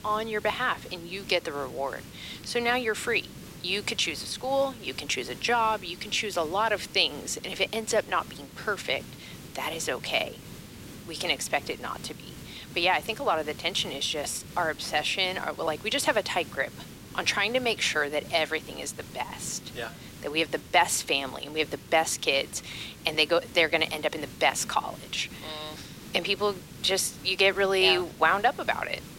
on your behalf, and you get the reward. So now you're free. You could choose a school, you can choose a job, you can choose a lot of things. And if it ends up not being perfect, that is okay we can expect it not to be but yeah i think a lot of the tension is just our obsession or like we just have a tight grip on trying to make sure that everything is the best yeah that we have the best family and we have the best kids and they go they're going to end up in the best college mm. and people just you get really yeah. wound up about it